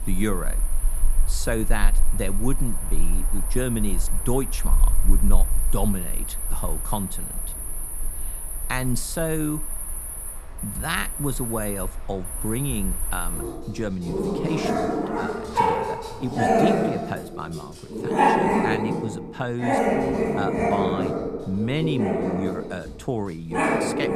the euro, so that there wouldn't be, Germany's Deutschmark would not dominate the whole continent. And so that was a way of of bringing. German unification uh, together. It was deeply opposed by Margaret Thatcher and it was opposed uh, by many more Euro, uh, Tory